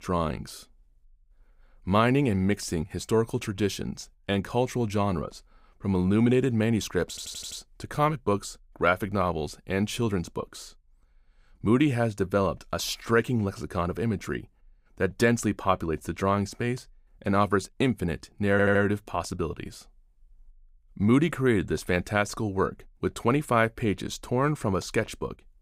drawings, mining and mixing historical traditions and cultural genres from illuminated manuscripts to comic books, graphic novels, and children's books. Moody has developed a striking lexicon of imagery. That densely populates the drawing space and offers infinite narrative possibilities. Moody created this fantastical work with 25 pages torn from a sketchbook